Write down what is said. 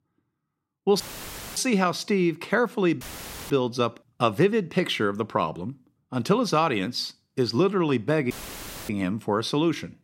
We'll see how Steve carefully builds up a vivid picture of the problem until his audience is literally begging him for a solution.